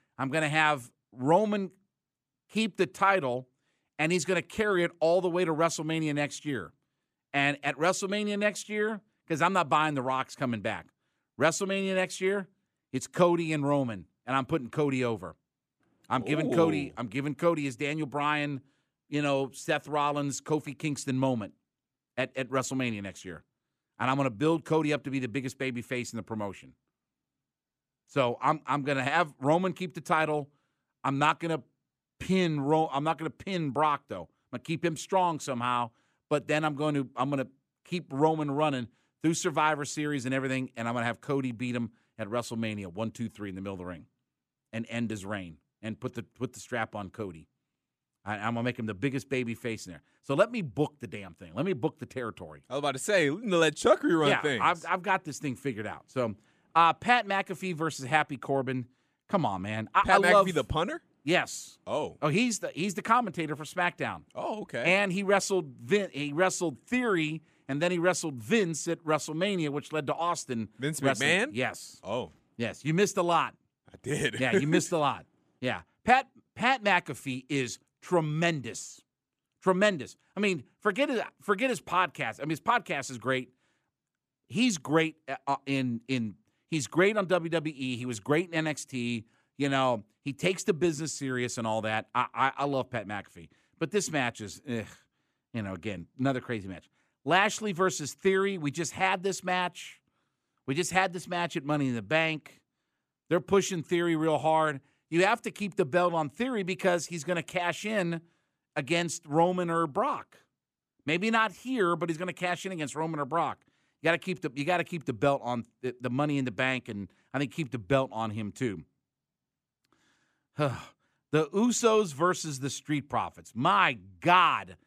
I'm gonna have Roman keep the title, and he's gonna carry it all the way to WrestleMania next year. And at WrestleMania next year, because I'm not buying the rocks coming back. WrestleMania next year, it's Cody and Roman, and I'm putting Cody over. I'm Ooh. giving Cody. I'm giving Cody as Daniel Bryan, you know, Seth Rollins, Kofi Kingston moment at, at WrestleMania next year, and I'm going to build Cody up to be the biggest baby face in the promotion. So I'm I'm going to have Roman keep the title. I'm not going to pin. Ro- I'm not going to pin Brock though. I'm going to keep him strong somehow. But then I'm going to I'm going to keep Roman running. Through Survivor series and everything, and I'm gonna have Cody beat him at WrestleMania 1, 2, 3 in the middle of the ring and end his reign and put the put the strap on Cody. I, I'm gonna make him the biggest baby face in there. So let me book the damn thing. Let me book the territory. I was about to say, let, let Chuck run yeah, things. I've I've got this thing figured out. So uh, Pat McAfee versus Happy Corbin. Come on, man. I, Pat I McAfee love, the punter? Yes. Oh. Oh he's the he's the commentator for SmackDown. Oh, okay. And he wrestled he wrestled Theory and then he wrestled Vince at WrestleMania, which led to Austin. Vince wrestling. McMahon. Yes. Oh. Yes. You missed a lot. I did. yeah. You missed a lot. Yeah. Pat Pat McAfee is tremendous, tremendous. I mean, forget his, forget his podcast. I mean, his podcast is great. He's great in in he's great on WWE. He was great in NXT. You know, he takes the business serious and all that. I I, I love Pat McAfee, but this match is, ugh, you know, again another crazy match. Lashley versus Theory. We just had this match. We just had this match at Money in the Bank. They're pushing Theory real hard. You have to keep the belt on Theory because he's going to cash in against Roman or Brock. Maybe not here, but he's going to cash in against Roman or Brock. You got to keep the belt on the, the Money in the Bank and I think keep the belt on him too. the Usos versus the Street Profits. My God.